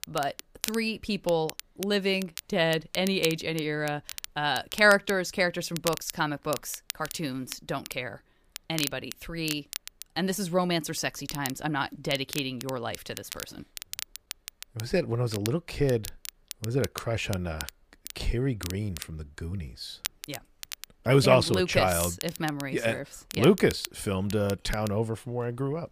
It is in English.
but three people living, dead, any age, any era, uh, characters, characters from books, comic books, cartoons, don't care, anybody, three, and this is romance or sexy times. I'm not dedicating your life to this person. What was that when I was a little kid. Was it a crush on uh, Carrie Green from the Goonies? Yeah, I was and also Lucas, a child. If memory yeah. serves, yeah. Lucas filmed a town over from where I grew up.